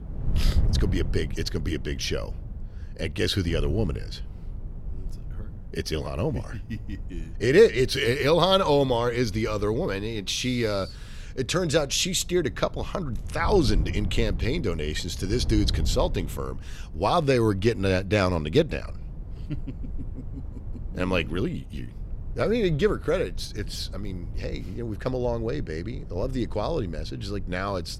It's gonna be a big. It's gonna be a big show. And guess who the other woman is? It's, her. it's Ilhan Omar. yeah. It is. It's Ilhan Omar is the other woman, and she. Uh, it turns out she steered a couple hundred thousand in campaign donations to this dude's consulting firm while they were getting that down on the get down. and I'm like, really? You? I mean, give her credit. It's, it's. I mean, hey, you know, we've come a long way, baby. I love the equality message. it's Like now, it's